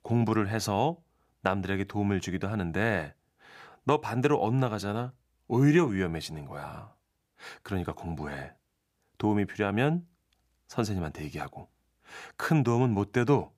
공부를 해서 남들에게 도움을 주기도 하는데 너 반대로 엇나가잖아? 오히려 위험해지는 거야. 그러니까 공부해. 도움이 필요하면 선생님한테 얘기하고. 큰 도움은 못 돼도